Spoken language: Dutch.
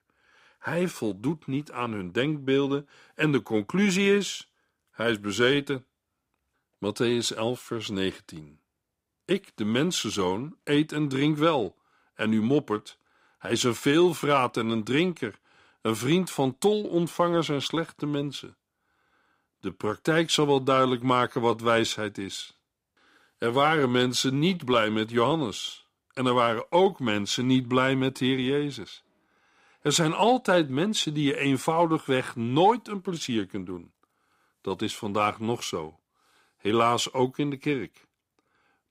Hij voldoet niet aan hun denkbeelden. En de conclusie is: Hij is bezeten. Matthäus 11, vers 19. Ik, de mensenzoon, eet en drink wel. En u moppert: Hij is een veelvraat en een drinker. Een vriend van tolontvangers en slechte mensen. De praktijk zal wel duidelijk maken wat wijsheid is. Er waren mensen niet blij met Johannes. En er waren ook mensen niet blij met de heer Jezus. Er zijn altijd mensen die je eenvoudigweg nooit een plezier kunnen doen. Dat is vandaag nog zo, helaas ook in de kerk.